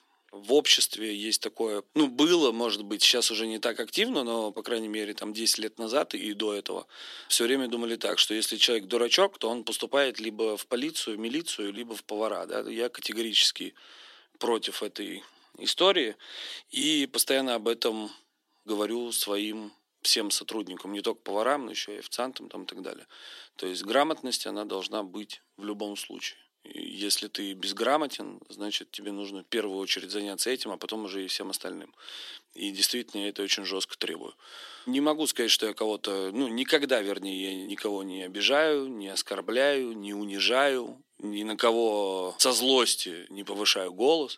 в обществе есть такое, ну, было, может быть, сейчас уже не так активно, но, по крайней мере, там 10 лет назад и до этого все время думали так: что если человек дурачок, то он поступает либо в полицию, в милицию, либо в повара. Да? Я категорически против этой истории и постоянно об этом говорю своим всем сотрудникам, не только поварам, но еще и официантам там, и так далее. То есть грамотность она должна быть в любом случае. Если ты безграмотен, значит тебе нужно в первую очередь заняться этим, а потом уже и всем остальным. И действительно я это очень жестко требую. Не могу сказать, что я кого-то, ну никогда, вернее, я никого не обижаю, не оскорбляю, не унижаю, ни на кого со злости не повышаю голос.